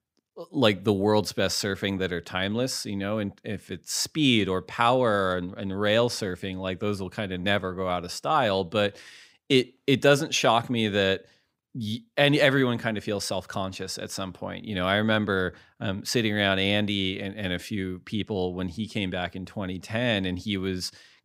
like the world's best surfing that are timeless you know and if it's speed or power and, and rail surfing like those will kind of never go out of style but it it doesn't shock me that, and everyone kind of feels self-conscious at some point. You know, I remember um sitting around Andy and and a few people when he came back in twenty ten, and he was